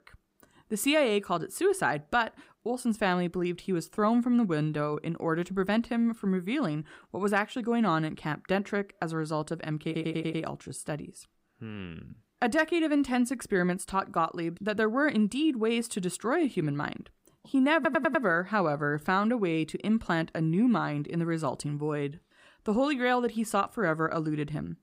The CIA called it suicide, but Olson's family believed he was thrown from the window in order to prevent him from revealing what was actually going on at Camp Dentric as a result of MK Ultra studies. Hmm. A decade of intense experiments taught Gottlieb that there were indeed ways to destroy a human mind. He never, however, found a way to implant a new mind in the resulting void. The holy grail that he sought forever eluded him.